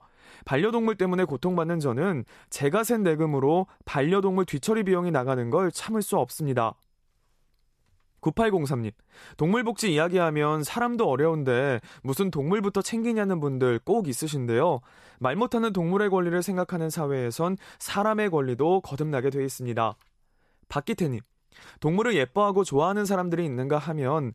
반려동물 때문에 고통받는 저는 제가 낸 내금으로 반려동물 뒤처리 비용이 나가는 걸 참을 수 없습니다. 9803님. 동물 복지 이야기하면 사람도 어려운데 무슨 동물부터 챙기냐는 분들 꼭 있으신데요. 말못 하는 동물의 권리를 생각하는 사회에선 사람의 권리도 거듭나게 되어 있습니다. 박기태님 동물을 예뻐하고 좋아하는 사람들이 있는가 하면